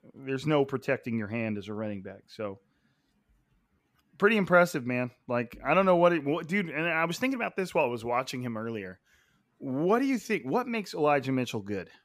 there's no protecting your hand as a running back. So pretty impressive, man. Like I don't know what it what, dude, and I was thinking about this while I was watching him earlier. What do you think what makes Elijah Mitchell good?